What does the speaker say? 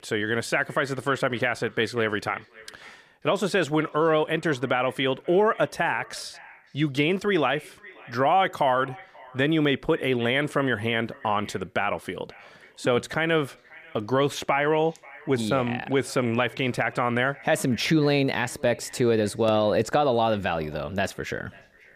So you're going to sacrifice it the first time you cast it, basically every time. It also says when Uro enters the battlefield or attacks, you gain three life, draw a card, then you may put a land from your hand onto the battlefield. So it's kind of a growth spiral with, yeah. some, with some life gain tacked on there. Has some lane aspects to it as well. It's got a lot of value though, that's for sure.